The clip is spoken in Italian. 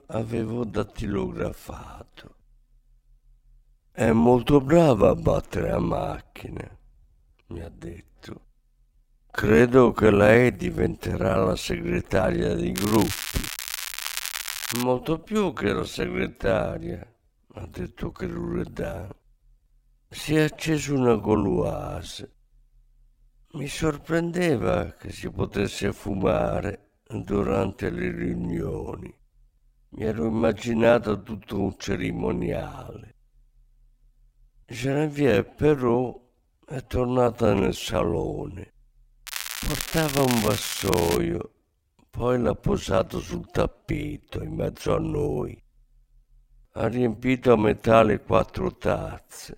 avevo dattilografato. È molto brava a battere a macchina, mi ha detto. Credo che lei diventerà la segretaria dei gruppi. Molto più che la segretaria ha detto che Ruedin, si è acceso una goloise. Mi sorprendeva che si potesse fumare durante le riunioni. Mi ero immaginato tutto un cerimoniale. Genevieve, però, è tornata nel salone. Portava un vassoio, poi l'ha posato sul tappeto in mezzo a noi. Ha riempito a metà le quattro tazze.